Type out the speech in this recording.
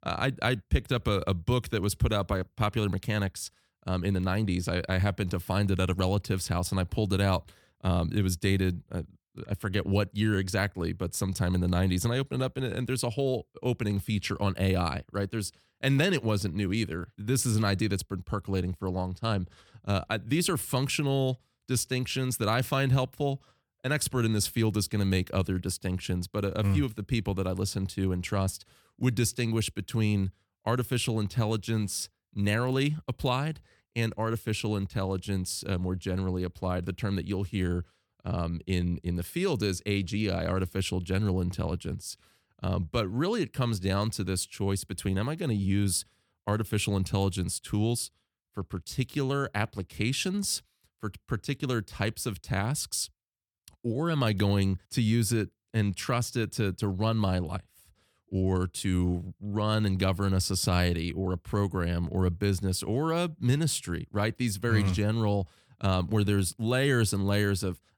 uh, I, I picked up a, a book that was put out by popular mechanics um, in the 90s I, I happened to find it at a relative's house and i pulled it out um, it was dated uh, i forget what year exactly but sometime in the 90s and i opened it up and, and there's a whole opening feature on ai right there's and then it wasn't new either this is an idea that's been percolating for a long time uh, I, these are functional distinctions that i find helpful an expert in this field is going to make other distinctions but a, a mm. few of the people that i listen to and trust would distinguish between artificial intelligence narrowly applied and artificial intelligence uh, more generally applied. The term that you'll hear um, in, in the field is AGI, artificial general intelligence. Um, but really, it comes down to this choice between am I going to use artificial intelligence tools for particular applications, for particular types of tasks, or am I going to use it and trust it to, to run my life? or to run and govern a society or a program or a business or a ministry right these very mm. general um, where there's layers and layers of